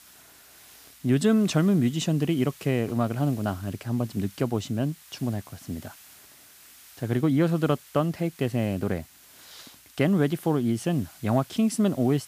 요즘 젊은 뮤지션들이 이렇게 음악을 하는구나 이렇게 한 번쯤 느껴보시면 충분할 것 같습니다 자, 그리고 이어서 들었던 테이크 데세의 노래 Get Ready For It은 영화 킹스맨